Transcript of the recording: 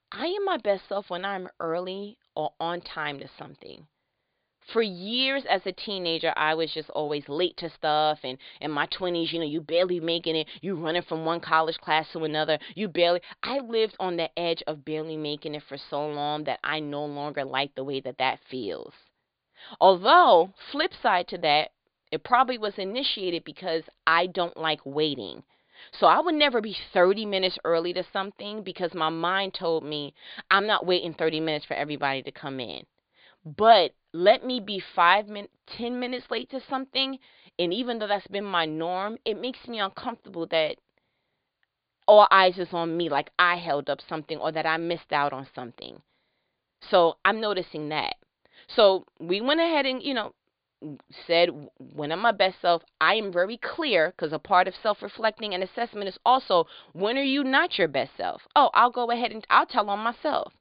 I am my best self when I'm early or on time to something. For years as a teenager, I was just always late to stuff. And in my 20s, you know, you barely making it. You running from one college class to another. You barely. I lived on the edge of barely making it for so long that I no longer like the way that that feels. Although flip side to that, it probably was initiated because I don't like waiting. So I would never be 30 minutes early to something because my mind told me I'm not waiting 30 minutes for everybody to come in but let me be five min ten minutes late to something and even though that's been my norm it makes me uncomfortable that all eyes is on me like i held up something or that i missed out on something so i'm noticing that so we went ahead and you know said when i'm my best self i am very clear because a part of self-reflecting and assessment is also when are you not your best self oh i'll go ahead and i'll tell on myself